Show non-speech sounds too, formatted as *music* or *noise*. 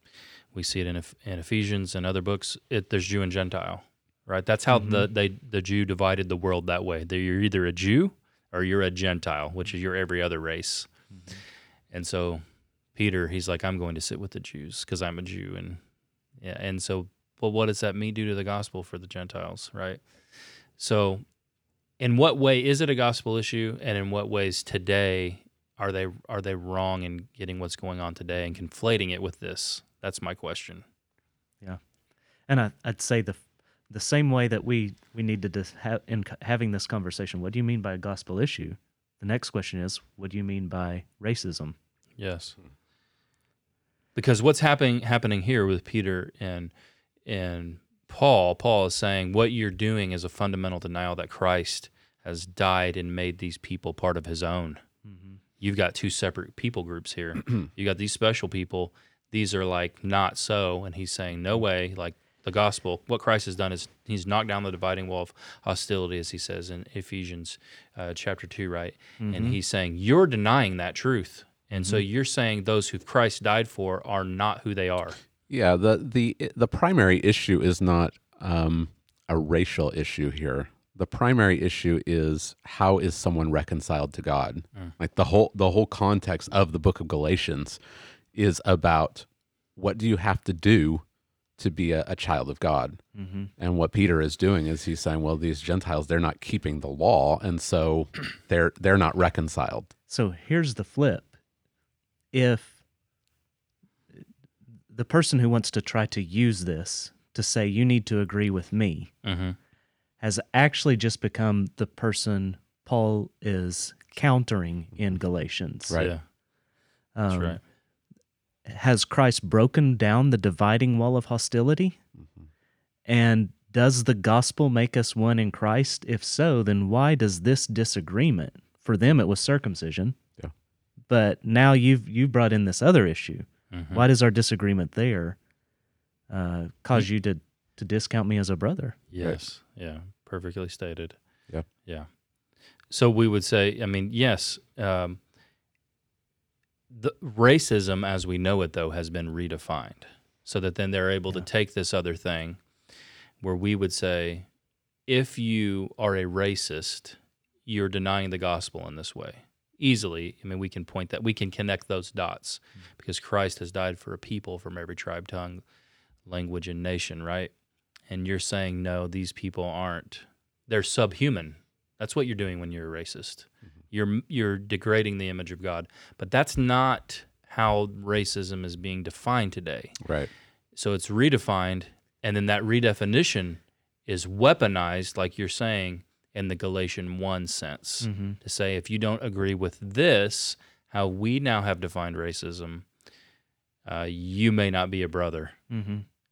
we see it in Ephesians and other books. It, there's Jew and Gentile, right? That's how mm-hmm. the they, the Jew divided the world that way. They're, you're either a Jew or you're a Gentile, which is your every other race. Mm-hmm. And so, Peter, he's like, "I'm going to sit with the Jews because I'm a Jew," and yeah, and so. But what does that mean do to the gospel for the Gentiles, right? So, in what way is it a gospel issue, and in what ways today are they are they wrong in getting what's going on today and conflating it with this? That's my question. Yeah, and I, I'd say the the same way that we we need to have in having this conversation. What do you mean by a gospel issue? The next question is, what do you mean by racism? Yes, because what's happening happening here with Peter and and Paul, Paul is saying, "What you're doing is a fundamental denial that Christ has died and made these people part of His own." Mm-hmm. You've got two separate people groups here. *clears throat* you got these special people; these are like not so. And he's saying, "No way!" Like the gospel, what Christ has done is He's knocked down the dividing wall of hostility, as He says in Ephesians uh, chapter two, right? Mm-hmm. And he's saying, "You're denying that truth," and mm-hmm. so you're saying those who Christ died for are not who they are. Yeah, the the the primary issue is not um, a racial issue here. The primary issue is how is someone reconciled to God? Mm. Like the whole the whole context of the Book of Galatians is about what do you have to do to be a, a child of God? Mm-hmm. And what Peter is doing is he's saying, well, these Gentiles they're not keeping the law, and so *clears throat* they're they're not reconciled. So here's the flip: if the person who wants to try to use this to say you need to agree with me mm-hmm. has actually just become the person Paul is countering in Galatians. Right. Yeah. Um, That's right. Has Christ broken down the dividing wall of hostility? Mm-hmm. And does the gospel make us one in Christ? If so, then why does this disagreement for them it was circumcision, Yeah. but now you've you've brought in this other issue. Mm-hmm. Why does our disagreement there uh, cause you to to discount me as a brother? Yes, right. yeah, perfectly stated. Yeah, yeah. So we would say, I mean, yes, um, the racism as we know it though has been redefined, so that then they're able yeah. to take this other thing, where we would say, if you are a racist, you're denying the gospel in this way easily I mean we can point that we can connect those dots because Christ has died for a people from every tribe, tongue, language and nation, right? And you're saying no, these people aren't. They're subhuman. That's what you're doing when you're a racist.'re mm-hmm. you're, you're degrading the image of God. but that's not how racism is being defined today, right. So it's redefined and then that redefinition is weaponized like you're saying, in the galatian 1 sense mm-hmm. to say if you don't agree with this how we now have defined racism uh, you may not be a brother mm-hmm.